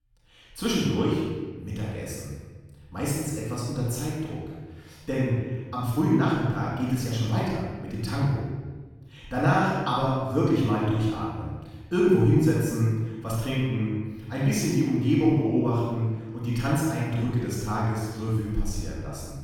Zwischendurch Mittagessen. Meistens etwas unter Zeitdruck. Denn am frühen Nachmittag geht es ja schon weiter mit dem Tango. Danach aber wirklich mal durchatmen. Irgendwo hinsetzen, was trinken, ein bisschen die Umgebung beobachten und die Tanzeindrücke des Tages Revue passieren lassen.